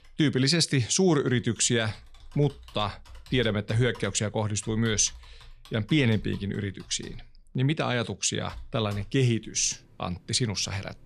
tyypillisesti suuryrityksiä, mutta tiedämme, että hyökkäyksiä kohdistui myös ja pienempiinkin yrityksiin. Niin mitä ajatuksia tällainen kehitys, Antti, sinussa